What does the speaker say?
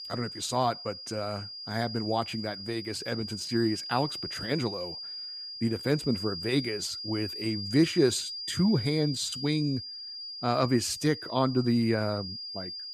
I don't know if you saw it, but uh, I have been watching that Vegas Edmonton series. Alex Petrangelo, the defenseman for Vegas, with a vicious two-hand swing uh, of his stick onto the uh, like